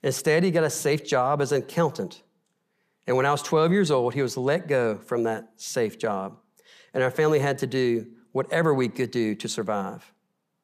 Instead, he got a safe job as an accountant. And when I was 12 years old, he was let go from that safe job. And our family had to do whatever we could do to survive.